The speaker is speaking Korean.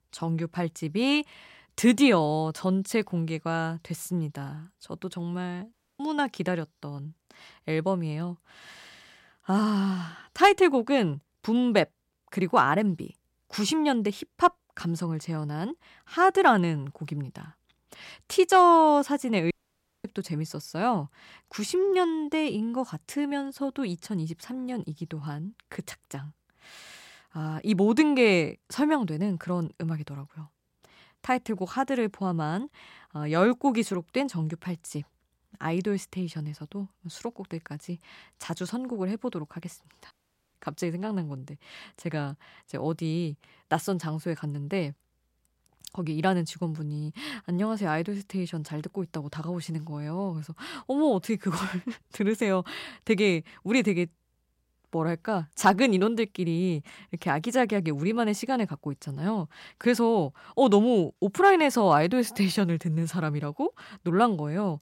정규 8집이 드디어 전체 공개가 됐습니다. 저도 정말 너무나 기다렸던 앨범이에요. 아, 타이틀곡은 붐뱁 그리고 R&B, 90년대 힙합 감성을 재현한 하드라는 곡입니다. 티저 사진의 의상 컨셉도 재밌었어요. 90년대인 것 같으면서도 2023년이기도 한그 착장. 아, 이 모든 게 설명되는 그런 음악이더라고요. 타이틀곡 하드를 포함한 10곡이 수록된 정규 팔집 아이돌 스테이션에서도 수록곡들까지 자주 선곡을 해보도록 하겠습니다. 갑자기 생각난 건데. 제가 어디 낯선 장소에 갔는데, 거기 일하는 직원분이, 안녕하세요, 아이돌 스테이션 잘 듣고 있다고 다가오시는 거예요. 그래서, 어머, 어떻게 그걸 들으세요. 되게, 우리 되게, 뭐랄까, 작은 인원들끼리 이렇게 아기자기하게 우리만의 시간을 갖고 있잖아요. 그래서, 어, 너무 오프라인에서 아이돌 스테이션을 듣는 사람이라고 놀란 거예요.